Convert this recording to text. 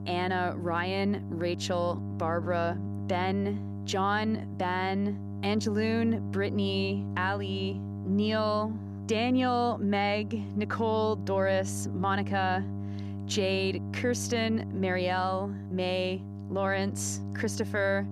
Anna, Ryan, Rachel, Barbara, Ben, John, Ben. Angeloon, Brittany, Ali, Neil, Daniel, Meg, Nicole, Doris, Monica, Jade, Kirsten, Marielle, May, Lawrence, Christopher,